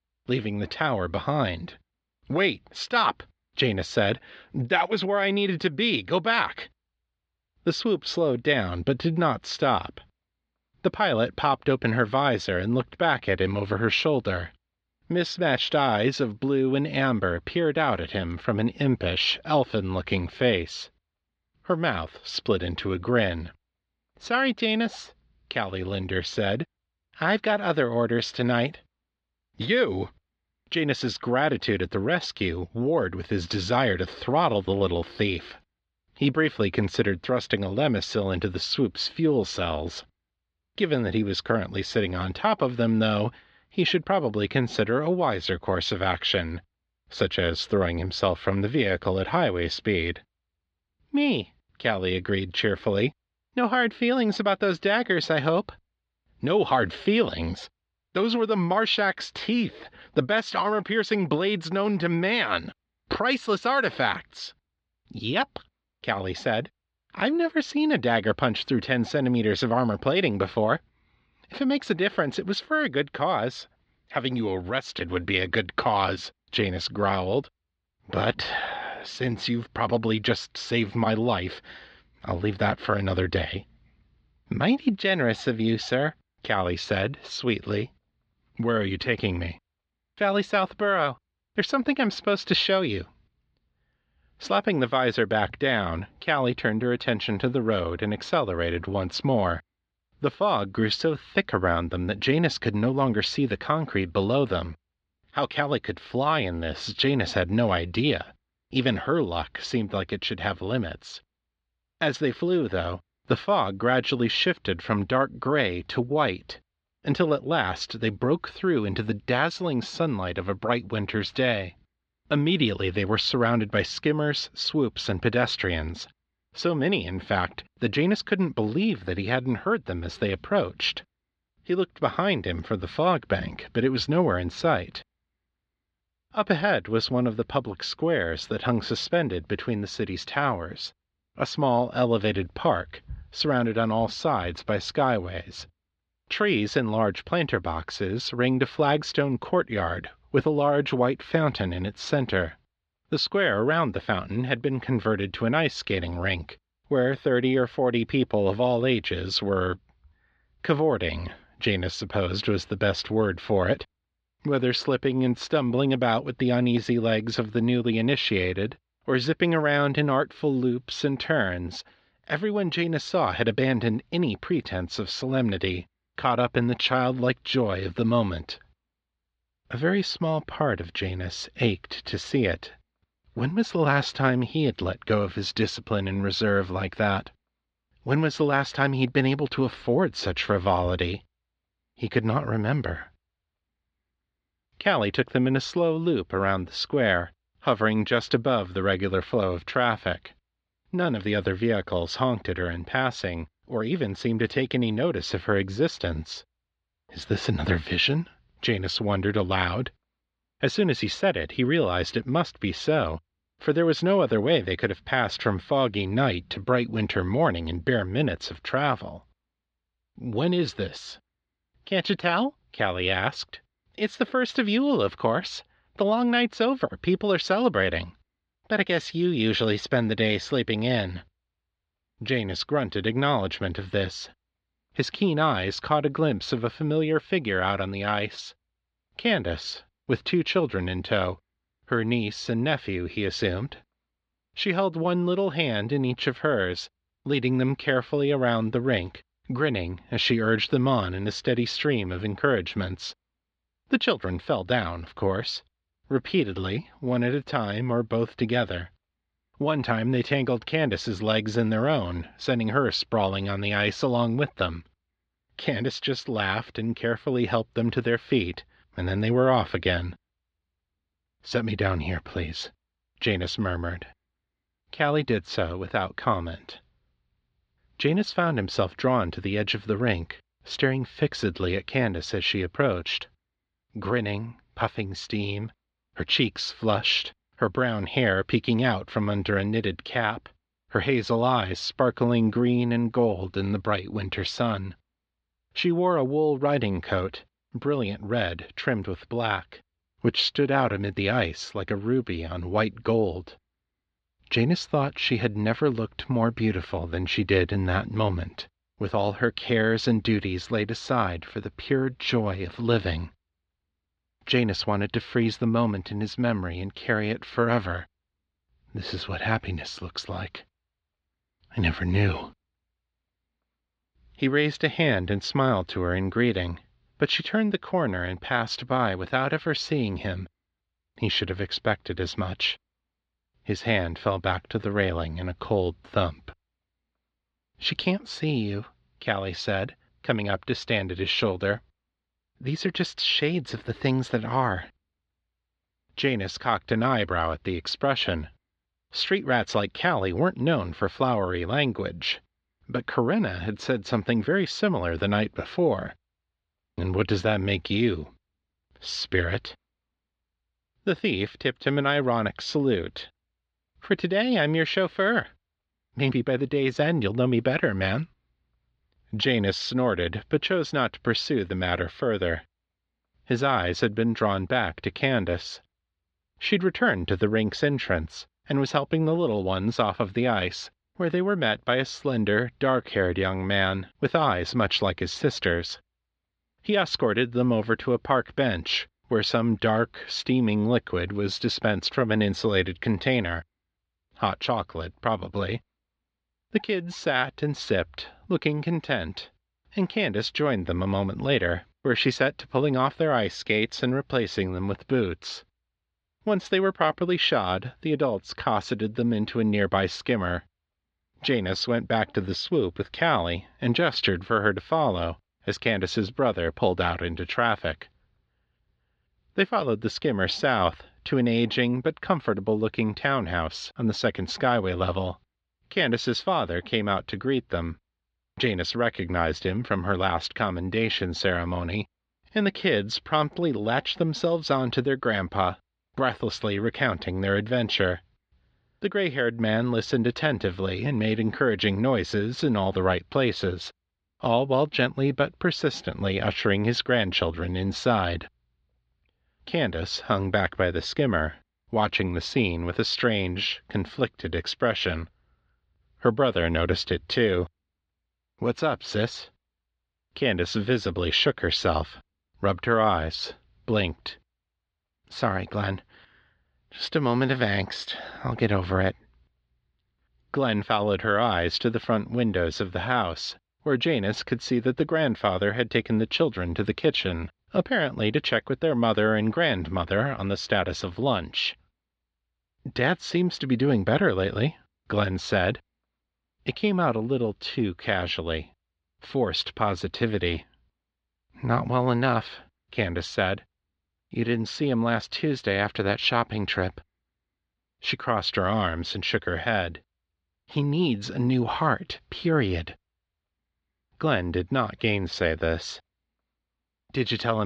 leaving the tower behind. Wait, stop! Janus said. That was where I needed to be. Go back! The swoop slowed down but did not stop. The pilot popped open her visor and looked back at him over her shoulder. Mismatched eyes of blue and amber peered out at him from an impish, elfin looking face. Her mouth split into a grin. Sorry, Janus callie linder said i've got other orders tonight you janus's gratitude at the rescue warred with his desire to throttle the little thief he briefly considered thrusting a lemsecil into the swoop's fuel cells given that he was currently sitting on top of them though he should probably consider a wiser course of action such as throwing himself from the vehicle at highway speed me callie agreed cheerfully. No hard feelings about those daggers, I hope. No hard feelings. Those were the Marshak's teeth, the best armor-piercing blades known to man. Priceless artifacts. Yep, Callie said. I've never seen a dagger punch through ten centimeters of armor plating before. If it makes a difference, it was for a good cause. Having you arrested would be a good cause, Janus growled. But since you've probably just saved my life i'll leave that for another day mighty generous of you sir callie said sweetly where are you taking me valley southboro there's something i'm supposed to show you. slapping the visor back down callie turned her attention to the road and accelerated once more the fog grew so thick around them that janus could no longer see the concrete below them how callie could fly in this janus had no idea even her luck seemed like it should have limits. As they flew, though, the fog gradually shifted from dark grey to white, until at last they broke through into the dazzling sunlight of a bright winter's day. Immediately they were surrounded by skimmers, swoops, and pedestrians, so many, in fact, that Janus couldn't believe that he hadn't heard them as they approached. He looked behind him for the fog bank, but it was nowhere in sight. Up ahead was one of the public squares that hung suspended between the city's towers. A small elevated park, surrounded on all sides by skyways. Trees in large planter boxes ringed a flagstone courtyard with a large white fountain in its centre. The square around the fountain had been converted to an ice skating rink, where thirty or forty people of all ages were cavorting, Janus supposed was the best word for it. Whether slipping and stumbling about with the uneasy legs of the newly initiated, or zipping around in artful loops and turns, everyone Janus saw had abandoned any pretense of solemnity, caught up in the childlike joy of the moment. A very small part of Janus ached to see it. When was the last time he had let go of his discipline and reserve like that? When was the last time he'd been able to afford such frivolity? He could not remember. Callie took them in a slow loop around the square. Hovering just above the regular flow of traffic. None of the other vehicles honked at her in passing, or even seemed to take any notice of her existence. Is this another vision? Janus wondered aloud. As soon as he said it, he realized it must be so, for there was no other way they could have passed from foggy night to bright winter morning in bare minutes of travel. When is this? Can't you tell? Callie asked. It's the first of Yule, of course. The long night's over, people are celebrating. But I guess you usually spend the day sleeping in. Janus grunted acknowledgment of this. His keen eyes caught a glimpse of a familiar figure out on the ice Candace, with two children in tow, her niece and nephew, he assumed. She held one little hand in each of hers, leading them carefully around the rink, grinning as she urged them on in a steady stream of encouragements. The children fell down, of course. Repeatedly, one at a time, or both together. One time they tangled Candace's legs in their own, sending her sprawling on the ice along with them. Candace just laughed and carefully helped them to their feet, and then they were off again. Set me down here, please, Janus murmured. Callie did so without comment. Janus found himself drawn to the edge of the rink, staring fixedly at Candace as she approached. Grinning, puffing steam, her cheeks flushed, her brown hair peeking out from under a knitted cap, her hazel eyes sparkling green and gold in the bright winter sun. She wore a wool riding coat, brilliant red, trimmed with black, which stood out amid the ice like a ruby on white gold. Janus thought she had never looked more beautiful than she did in that moment, with all her cares and duties laid aside for the pure joy of living. Janus wanted to freeze the moment in his memory and carry it forever. This is what happiness looks like. I never knew. He raised a hand and smiled to her in greeting, but she turned the corner and passed by without ever seeing him. He should have expected as much. His hand fell back to the railing in a cold thump. She can't see you, Callie said, coming up to stand at his shoulder. These are just shades of the things that are. Janus cocked an eyebrow at the expression. Street rats like Callie weren't known for flowery language, but Corinna had said something very similar the night before. And what does that make you? Spirit. The thief tipped him an ironic salute. For today, I'm your chauffeur. Maybe by the day's end, you'll know me better, man. Janus snorted, but chose not to pursue the matter further. His eyes had been drawn back to Candace. She'd returned to the rink's entrance and was helping the little ones off of the ice, where they were met by a slender, dark haired young man with eyes much like his sister's. He escorted them over to a park bench, where some dark, steaming liquid was dispensed from an insulated container hot chocolate, probably. The kids sat and sipped, looking content, and Candace joined them a moment later, where she set to pulling off their ice skates and replacing them with boots. Once they were properly shod, the adults cosseted them into a nearby skimmer. Janus went back to the swoop with Callie and gestured for her to follow as Candace's brother pulled out into traffic. They followed the skimmer south to an aging but comfortable looking townhouse on the second skyway level. Candace's father came out to greet them. Janus recognized him from her last commendation ceremony, and the kids promptly latched themselves on to their grandpa, breathlessly recounting their adventure. The gray haired man listened attentively and made encouraging noises in all the right places, all while gently but persistently ushering his grandchildren inside. Candace hung back by the skimmer, watching the scene with a strange, conflicted expression. Her brother noticed it too. What's up, sis? Candace visibly shook herself, rubbed her eyes, blinked. Sorry, Glen. Just a moment of angst. I'll get over it. Glenn followed her eyes to the front windows of the house, where Janus could see that the grandfather had taken the children to the kitchen, apparently to check with their mother and grandmother on the status of lunch. Dad seems to be doing better lately, Glenn said. It came out a little too casually. Forced positivity. Not well enough, Candace said. You didn't see him last Tuesday after that shopping trip. She crossed her arms and shook her head. He needs a new heart, period. Glenn did not gainsay this. Did you tell